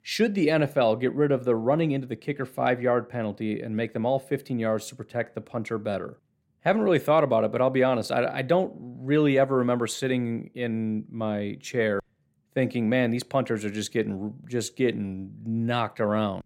Should the NFL get rid of the running into the kicker five yard penalty and make them all 15 yards to protect the punter better? Haven't really thought about it, but I'll be honest. I, I don't really ever remember sitting in my chair thinking, man, these punters are just getting just getting knocked around.